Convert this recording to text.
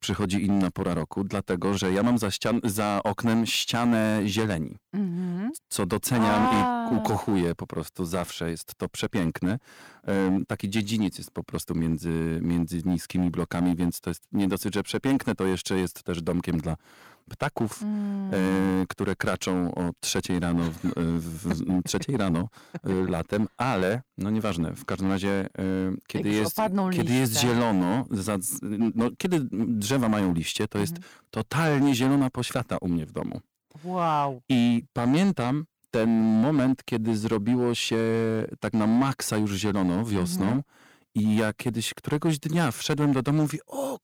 inna pora roku, dlatego że ja mam za, ścian, za oknem ścianę zieleni, mm-hmm. co doceniam A. i ukochuję po prostu zawsze, jest to przepiękne. Y, taki dziedziniec jest po prostu między, między niskimi blokami, więc to jest nie dosyć, że przepiękne, to jeszcze jest też domkiem dla... Ptaków, hmm. e, które kraczą o trzeciej rano trzeciej rano latem, ale no nieważne, w każdym razie e, kiedy, jest, kiedy jest zielono, za, no, kiedy drzewa mają liście, to mhm. jest totalnie zielona poświata u mnie w domu. Wow! I pamiętam ten moment, kiedy zrobiło się tak na maksa już zielono wiosną, mhm. i ja kiedyś któregoś dnia wszedłem do domu i mówię, o